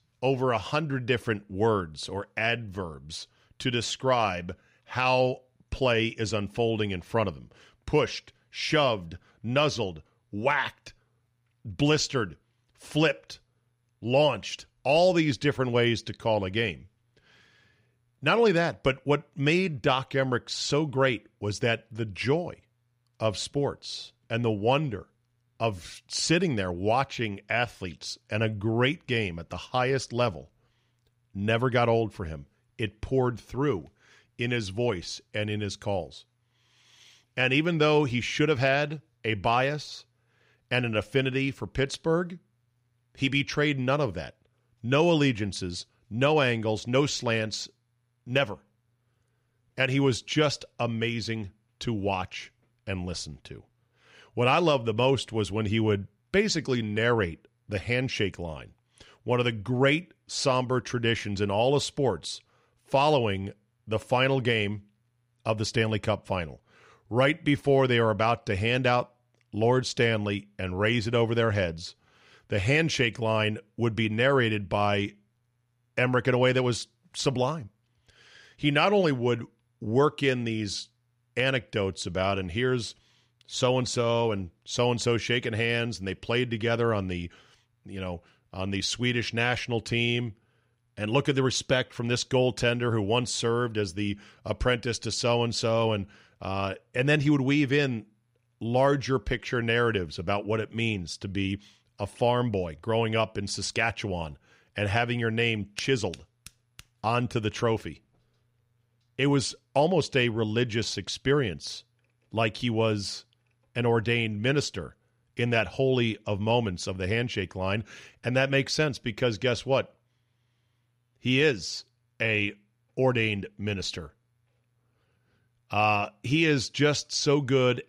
over a hundred different words or adverbs to describe how play is unfolding in front of him pushed shoved nuzzled whacked blistered flipped launched all these different ways to call a game. Not only that, but what made Doc Emrick so great was that the joy of sports and the wonder of sitting there watching athletes and a great game at the highest level never got old for him. It poured through in his voice and in his calls. And even though he should have had a bias and an affinity for Pittsburgh, he betrayed none of that no allegiances, no angles, no slants. never. and he was just amazing to watch and listen to. what i loved the most was when he would basically narrate the handshake line, one of the great, somber traditions in all of sports, following the final game of the stanley cup final, right before they are about to hand out lord stanley and raise it over their heads the handshake line would be narrated by emmerich in a way that was sublime he not only would work in these anecdotes about and here's so-and-so and so-and-so shaking hands and they played together on the you know on the swedish national team and look at the respect from this goaltender who once served as the apprentice to so-and-so and uh, and then he would weave in larger picture narratives about what it means to be a farm boy growing up in saskatchewan and having your name chiseled onto the trophy. it was almost a religious experience. like he was an ordained minister in that holy of moments of the handshake line. and that makes sense because guess what? he is a ordained minister. Uh, he is just so good.